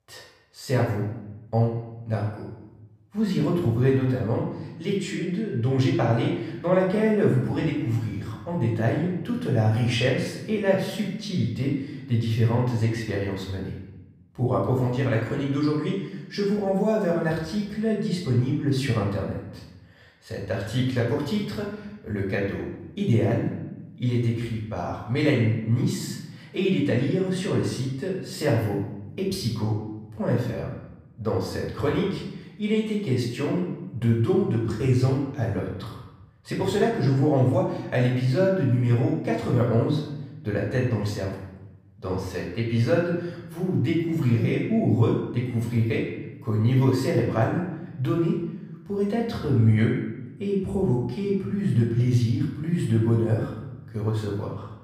cerveau en argot vous y retrouverez notamment l'étude dont j'ai parlé dans laquelle vous pourrez découvrir en détail toute la richesse et la subtilité des différentes expériences menées pour approfondir la chronique d'aujourd'hui, je vous renvoie vers un article disponible sur Internet. Cet article a pour titre « Le cadeau idéal ». Il est écrit par Mélanie Nice et il est à lire sur le site cerveau et Dans cette chronique, il a été question de dons de présents à l'autre. C'est pour cela que je vous renvoie à l'épisode numéro 91 de La tête dans le cerveau. Dans cet épisode, vous découvrirez ou redécouvrirez qu'au niveau cérébral, donner pourrait être mieux et provoquer plus de plaisir, plus de bonheur que recevoir.